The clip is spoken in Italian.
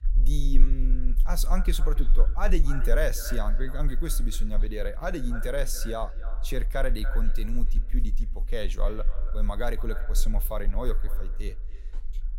di... anche, e soprattutto, ha degli interessi? Anche questo bisogna vedere: ha degli interessi a cercare dei contenuti più di tipo casual, come magari quello che possiamo fare noi o che fai te.